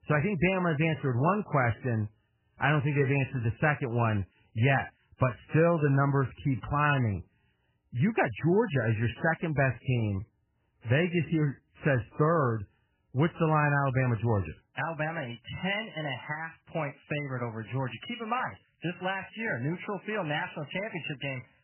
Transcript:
So, I think Bama has answered one question. I don't think they've answered the second one yet, but still the numbers keep climbing. You got Georgia as your second best team. Vegas here says third. What's the line, Alabama, Georgia? Alabama, a ten and a half point favorite over Georgia. Keep in mind, just last year, neutral field national championship game,